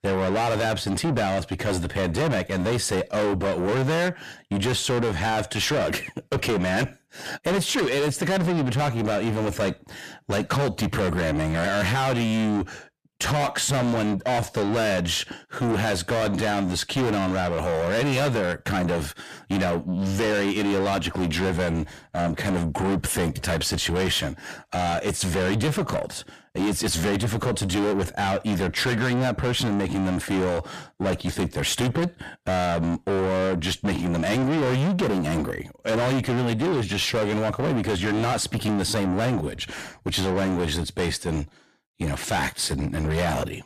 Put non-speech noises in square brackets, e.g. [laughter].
there were a lot of absentee ballots because of the pandemic, and they say, oh, but we're there, you just sort of have to shrug. [laughs] okay, man. And it's true. And it's the kind of thing we've been talking about even with, like, like cult deprogramming, or, or how do you talk someone off the ledge who has gone down this QAnon rabbit hole or any other kind of, you know, very ideologically driven um, kind of groupthink type situation? Uh, it's very difficult. It's, it's very difficult to do it without either triggering that person and making them feel like you think they're stupid um, or just making them angry or you getting angry and all you can really do is just shrug and walk away because you're not speaking the same language which is a language that's based in you know facts and, and reality